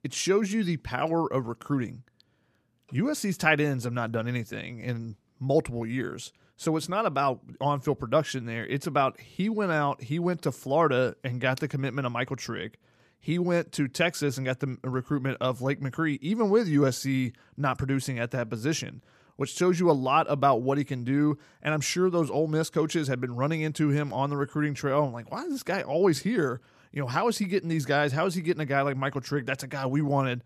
It shows you the power of recruiting. USC's tight ends have not done anything in multiple years, so it's not about on-field production there. It's about he went out, he went to Florida and got the commitment of Michael Trigg. He went to Texas and got the recruitment of Lake McCree. Even with USC not producing at that position. Which shows you a lot about what he can do, and I'm sure those old Miss coaches had been running into him on the recruiting trail. I'm like, why is this guy always here? You know, how is he getting these guys? How is he getting a guy like Michael Trigg? That's a guy we wanted,